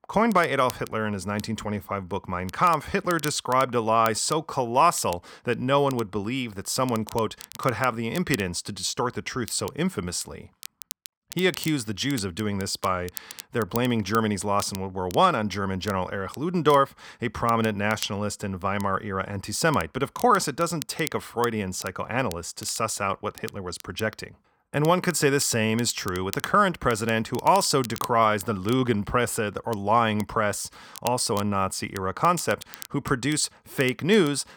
Coined by Adolf Hitler in his 1925 book Mein Kampf, Hitler described a lie so colossal that no one would believe that someone, quote, could have the impudence to distort the truth so infamously. He accused the Jews of doing this by their blaming Germany's loss in World War I on German General Erich Ludendorff, a prominent nationalist and Weimar era anti Semite. But of course, it doesn't take a Freudian psychoanalyst to suss out what Hitler was projecting. And one could say the same is true with the current president, who also decries the Lügenpresse, or lying press, also a Nazi era concept, who produce fake news